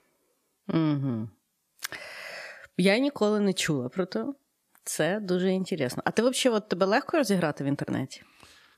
Mm-hmm. Я никогда не чула про то. Это очень интересно. А ты вообще, вот, тебе легко разыграть в интернете?